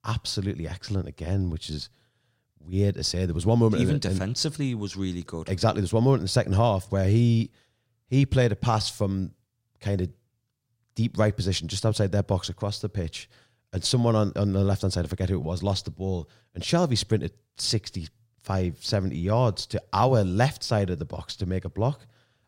absolutely excellent again, which is weird to say. There was one moment. Even in, defensively, and, was really good. Exactly. There was one moment in the second half where he he played a pass from kind of deep right position, just outside their box across the pitch. And someone on, on the left hand side, I forget who it was, lost the ball. And Shelby sprinted 65, 70 yards to our left side of the box to make a block.